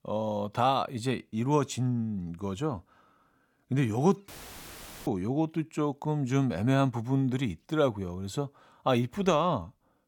어다 이제 이루어진 거죠. 근데 요것 요것도 조금 좀 애매한 부분들이 있더라고요. 그래서 아, 이쁘다.